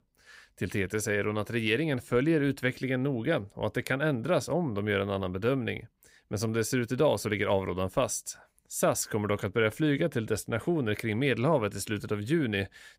Till TT säger hon att regeringen följer utvecklingen noga och att det kan ändras om de gör en annan bedömning. Men som det ser ut idag så ligger avrådan fast. SAS kommer dock att börja flyga till destinationer kring Medelhavet i slutet av juni